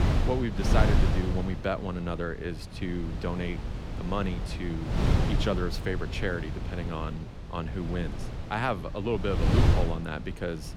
what we've decided to do when we bet one another is to donate the money to each other's favorite charity, depending on, on who wins. I have a little bit of a loophole on that because